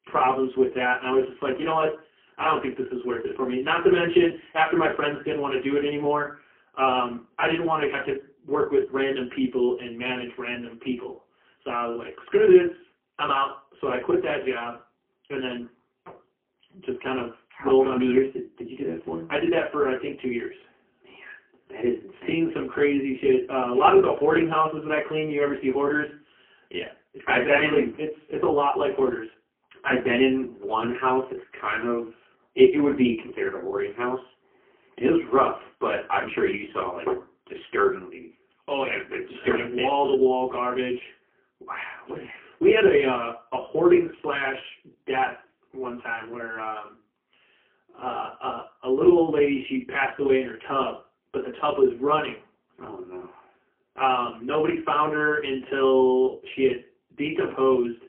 problems with that, and I was just like, you know what? I don't think this is worth it for me. Not to mention, after my friends didn't want to do it anymore, um, I didn't want to have to work with random people and manage random people. So I was like, "Screw this! I'm out." So I quit that job, and then just kind of how, rolled on. How out many there. years did you do that for? I did that for I think two years. Man, that is insane. Seen some crazy shit. Uh, a lot of the hoarding houses that I clean. You ever see hoarders? Yeah, it's exactly. Been in, it's, it's a lot like hoarders. I've been in one house that's kind of it, it would be considered a hoarding house, and it was rough. But I'm sure you saw like disturbingly. Oh yeah, like, like disturbing things. Like wall to wall garbage. Wow, what we had a uh, a hoarding slash death one time where um uh, uh, a little old lady she passed away in her tub but the tub was running oh no um, nobody found her until she had decomposed